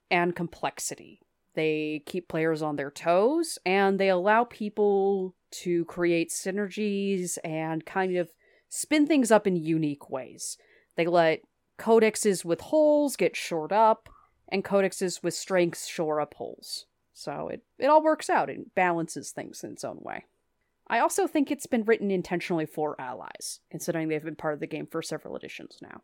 and complexity. They keep players on their toes, and they allow people to create synergies and kind of spin things up in unique ways. They let codexes with holes get shored up, and codexes with strengths shore up holes. So it it all works out and balances things in its own way. I also think it's been written intentionally for allies, considering they've been part of the game for several editions now.